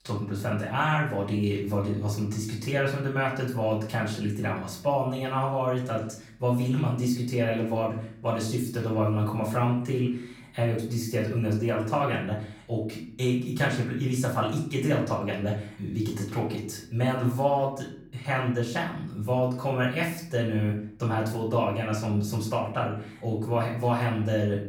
Talkin plus 50 är, vad, det, vad, det, vad som diskuteras under mötet, vad kanske lite grann vad spaningarna har varit, att vad vill man diskutera eller vad, vad är syftet och vad vill man komma fram till? Eh, vi har också diskuterat ungas deltagande och kanske i vissa fall icke deltagande, vilket är tråkigt. Men vad händer sen? Vad kommer efter nu de här två dagarna som, som startar? Och vad, vad, händer,